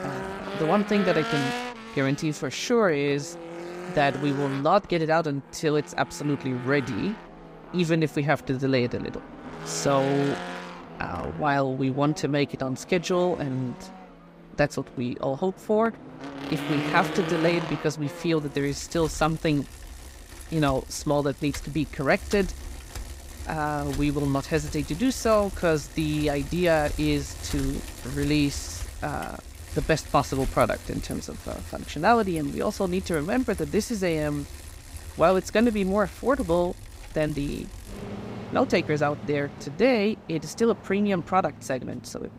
the one thing that i can guarantee for sure is that we will not get it out until it's absolutely ready even if we have to delay it a little so uh, while we want to make it on schedule and that's what we all hope for if we have to delay it because we feel that there is still something you know small that needs to be corrected uh, we will not hesitate to do so because the idea is to release uh, the best possible product in terms of uh, functionality. And we also need to remember that this is a, while it's going to be more affordable than the note takers out there today, it is still a premium product segment. So a